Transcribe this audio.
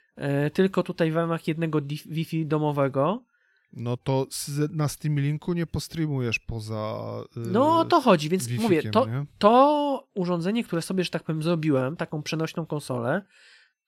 tylko tutaj w ramach jednego Wi-Fi domowego. No to na Steamlinku nie postreamujesz poza. Yy, no o to chodzi, więc Wi-Fi-kiem, mówię, to, to urządzenie, które sobie, że tak powiem, zrobiłem taką przenośną konsolę